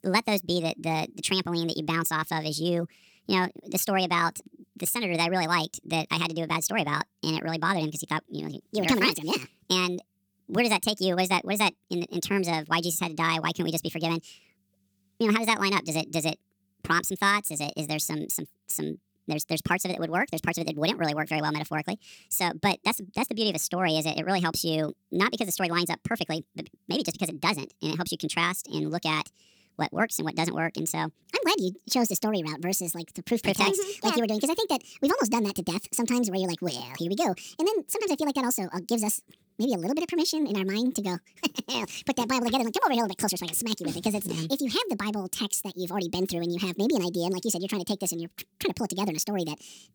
let those be the the the trampoline that you bounce off of as you you know the story about the senator that I really liked that I had to do a bad story about and it really bothered him because he thought you know he, you, you were, were coming friends. after him yeah and where does that take you what is that what is that in the, in terms of why Jesus had to die why couldn't we just be forgiven you know how does that line up does it does it Prompt some thoughts? Is it, is there some, some, some, there's, there's parts of it that would work. There's parts of it that wouldn't really work very well metaphorically. So, but that's, that's the beauty of a story is it, it really helps you, not because the story lines up perfectly, but maybe just because it doesn't. And it helps you contrast and look at what works and what doesn't work. And so, I'm glad you chose the story route versus like the proof, proof text, text. Mm-hmm. like yeah. you were doing. Cause I think that we've almost done that to death sometimes, where you're like, well, here we go. And then sometimes I feel like that also gives us maybe a little bit of permission in our mind to go, put that Bible together and like come over here a little bit closer so I can smack you with it. Cause it's yeah. if you have the Bible text that you've already been through and you have maybe an idea. And like you said, you're trying to take this and you're to pull it together in a story that